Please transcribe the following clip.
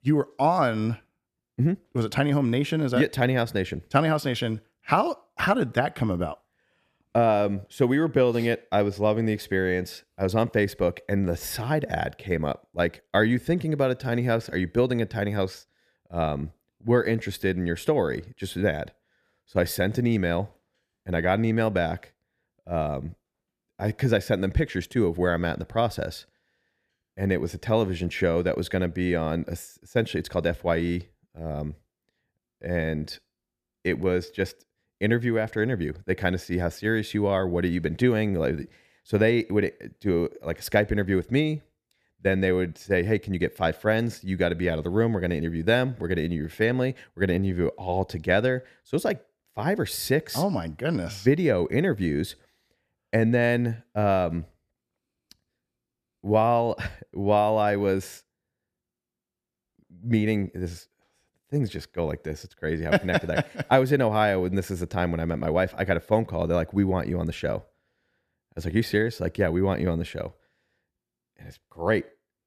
you were on. Mm-hmm. Was it Tiny Home Nation? Is that? Yeah, tiny House Nation. Tiny House Nation. How how did that come about? Um, so we were building it. I was loving the experience. I was on Facebook, and the side ad came up. Like, are you thinking about a tiny house? Are you building a tiny house? Um, we're interested in your story. Just an ad. So I sent an email, and I got an email back. Um, I because I sent them pictures too of where I'm at in the process. And it was a television show that was gonna be on essentially it's called f y e um and it was just interview after interview. they kind of see how serious you are, what have you been doing like, so they would do like a skype interview with me, then they would say, "Hey, can you get five friends? you got to be out of the room we're gonna interview them. we're gonna interview your family. we're gonna interview all together so it was like five or six oh my goodness video interviews and then um while while i was meeting this is, things just go like this it's crazy how connected i was in ohio and this is the time when i met my wife i got a phone call they're like we want you on the show i was like are you serious like yeah we want you on the show and it's great